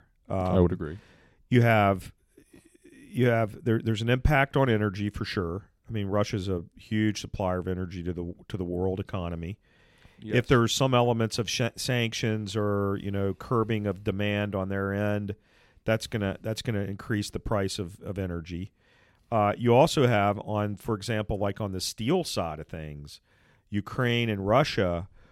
Um, I would agree. You have, you have. There, there's an impact on energy for sure. I mean, Russia's a huge supplier of energy to the to the world economy. Yes. If there's some elements of sh- sanctions or you know curbing of demand on their end, that's gonna that's gonna increase the price of of energy. Uh, you also have on, for example, like on the steel side of things, Ukraine and Russia